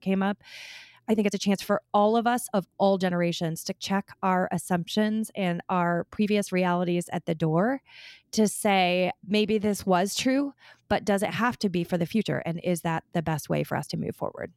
came up, I think it's a chance for all of us of all generations to check our assumptions and our previous realities at the door to say, maybe this was true, but does it have to be for the future? And is that the best way for us to move forward?